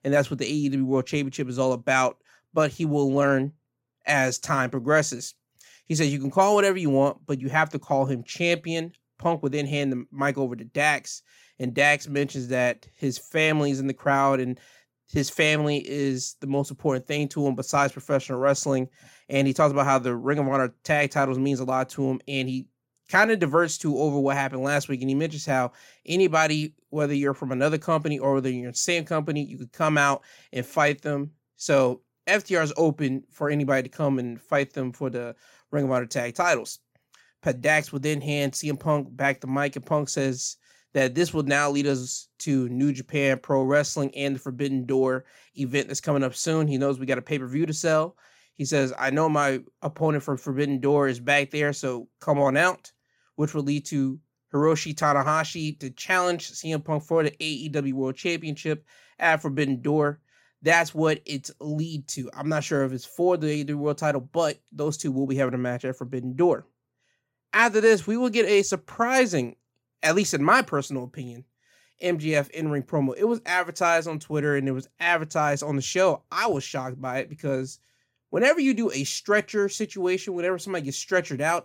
and that's what the AEW World Championship is all about. But he will learn as time progresses. He says, You can call whatever you want, but you have to call him champion. Punk would then hand the mic over to Dax. And Dax mentions that his family is in the crowd and his family is the most important thing to him besides professional wrestling. And he talks about how the Ring of Honor tag titles means a lot to him. And he kind of diverts to over what happened last week. And he mentions how anybody, whether you're from another company or whether you're in the same company, you could come out and fight them. So. FTR is open for anybody to come and fight them for the Ring of Honor tag titles. Padax within hand, CM Punk back the mic, and Punk says that this will now lead us to New Japan Pro Wrestling and the Forbidden Door event that's coming up soon. He knows we got a pay per view to sell. He says, I know my opponent from Forbidden Door is back there, so come on out, which will lead to Hiroshi Tanahashi to challenge CM Punk for the AEW World Championship at Forbidden Door. That's what it's lead to. I'm not sure if it's for the AEW World Title, but those two will be having a match at Forbidden Door. After this, we will get a surprising, at least in my personal opinion, MGF in-ring promo. It was advertised on Twitter and it was advertised on the show. I was shocked by it because whenever you do a stretcher situation, whenever somebody gets stretchered